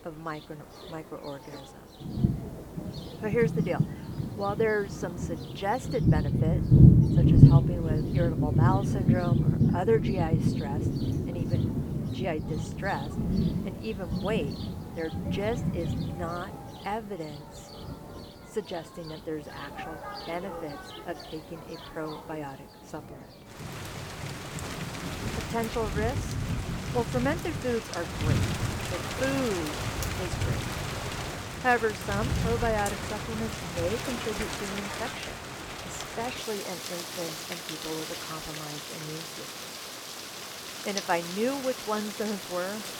of micro, microorganism. So here's the deal. While there's some suggested benefit, such as helping with irritable bowel syndrome or other GI stress and even GI distress and even weight, there just is not evidence suggesting that there's actual benefits of taking a probiotic supplement. Potential risks? Well, fermented foods are great. The food is great. However, some probiotic supplements may contribute to infection, especially in infants and people with a compromised immune system. And if I knew which ones those were,